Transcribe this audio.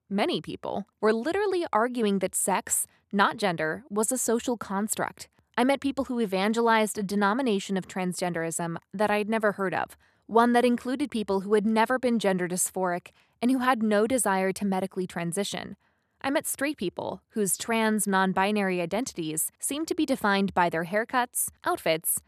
many people were literally arguing that sex not gender was a social construct i met people who evangelized a denomination of transgenderism that i'd never heard of one that included people who had never been gender dysphoric and who had no desire to medically transition. I met straight people whose trans non binary identities seemed to be defined by their haircuts, outfits,